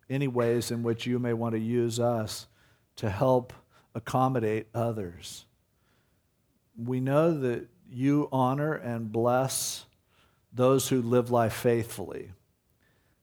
any ways in which you may want to use us to help accommodate others. We know that you honor and bless those who live life faithfully.